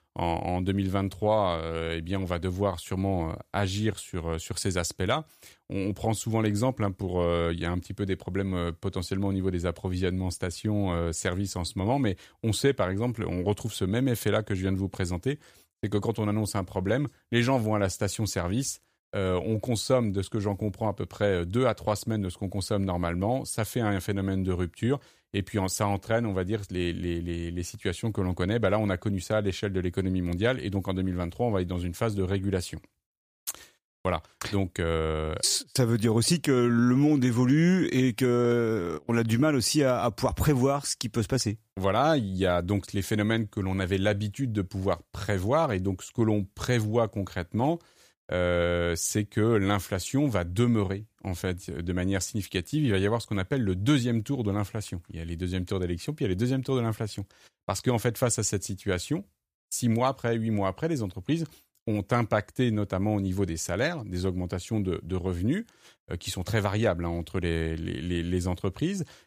en 2023, euh, eh bien, on va devoir sûrement agir sur, sur ces aspects-là. On, on prend souvent l'exemple hein, pour euh, il y a un petit peu des problèmes euh, potentiellement au niveau des approvisionnements station euh, service en ce moment, mais on sait par exemple, on retrouve ce même effet-là que je viens de vous présenter, c'est que quand on annonce un problème, les gens vont à la station service on consomme de ce que j'en comprends à peu près deux à trois semaines de ce qu'on consomme normalement, ça fait un phénomène de rupture et puis ça entraîne, on va dire, les, les, les, les situations que l'on connaît. Ben là, on a connu ça à l'échelle de l'économie mondiale et donc en 2023, on va être dans une phase de régulation. Voilà, donc... Euh... Ça veut dire aussi que le monde évolue et que on a du mal aussi à, à pouvoir prévoir ce qui peut se passer. Voilà, il y a donc les phénomènes que l'on avait l'habitude de pouvoir prévoir et donc ce que l'on prévoit concrètement... Euh, c'est que l'inflation va demeurer en fait de manière significative. Il va y avoir ce qu'on appelle le deuxième tour de l'inflation. Il y a les deuxièmes tours d'élection puis il y a les deuxièmes tours de l'inflation. Parce qu'en en fait, face à cette situation, six mois après, huit mois après, les entreprises ont impacté notamment au niveau des salaires, des augmentations de, de revenus euh, qui sont très variables hein, entre les, les, les, les entreprises,